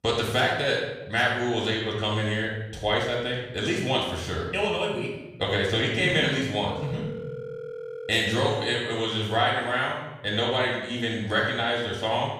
But the fact that Matt Rule was able to come in here twice—I think at least once for sure—Illinois week. Okay, so he came mm-hmm. in at least once mm-hmm. and drove. It, it was just riding around, and nobody even recognized or saw him.